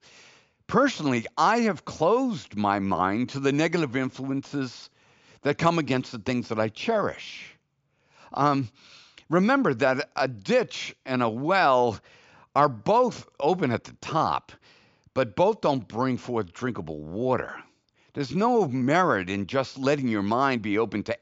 Personally, I have closed my mind to the negative influences that come against the things that i cherish um, remember that a ditch and a well are both open at the top but both don't bring forth drinkable water there's no merit in just letting your mind be open to